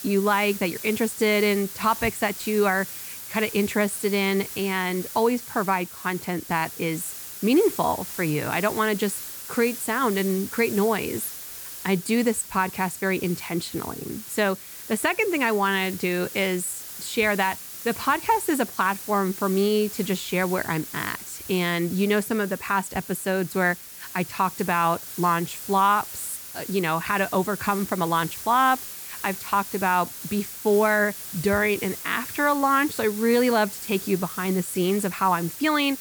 you like, that you're interested in, topics that you are kind of interested in and always provide content that is meaningful for you. I don't want to just create sound and create noise. I do this podcast very intentionally. So, the second thing I want to do is share that the podcast is a platform for me to just share where I'm at. And you know, some of the past episodes where I talked about launch flops, you know, how to overcome from a launch flop. I've talked about before, during, and after a launch. So, I really love to take you behind the scenes of how I'm feeling,